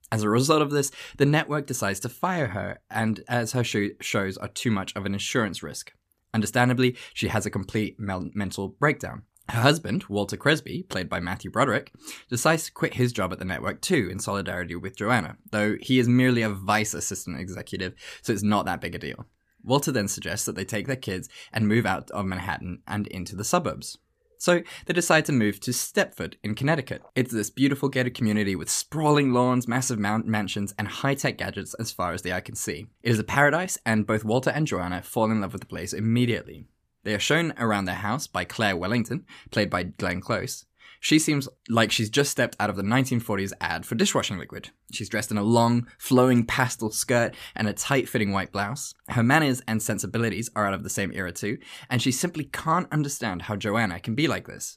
As a result of this, the network decides to fire her, and as her sh- shows are too much of an insurance risk. Understandably, she has a complete me- mental breakdown. Her husband, Walter Cresby, played by Matthew Broderick, decides to quit his job at the network too, in solidarity with Joanna, though he is merely a vice assistant executive, so it's not that big a deal. Walter then suggests that they take their kids and move out of Manhattan and into the suburbs. So, they decide to move to Stepford in Connecticut. It's this beautiful gated community with sprawling lawns, massive mansions, and high tech gadgets as far as the eye can see. It is a paradise, and both Walter and Joanna fall in love with the place immediately. They are shown around their house by Claire Wellington, played by Glenn Close. She seems like she's just stepped out of the 1940s ad for dishwashing liquid. She's dressed in a long, flowing pastel skirt and a tight fitting white blouse. Her manners and sensibilities are out of the same era, too, and she simply can't understand how Joanna can be like this,